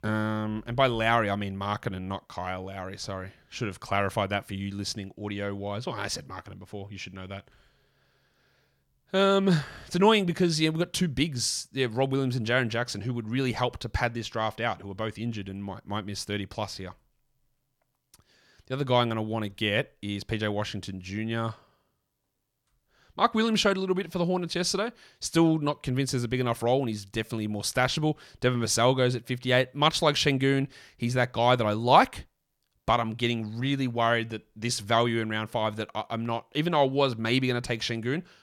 Um, and by Lowry, I mean Markin and not Kyle Lowry, sorry. Should have clarified that for you listening audio-wise. Oh, well, I said Markin before, you should know that. Um, it's annoying because yeah, we've got two bigs, yeah, Rob Williams and Jaron Jackson, who would really help to pad this draft out, who are both injured and might, might miss 30-plus here. The other guy I'm going to want to get is PJ Washington Jr., Mark Williams showed a little bit for the Hornets yesterday. Still not convinced there's a big enough role, and he's definitely more stashable. Devin Vassell goes at 58. Much like Shengun, he's that guy that I like, but I'm getting really worried that this value in round five that I'm not, even though I was maybe going to take Shengun,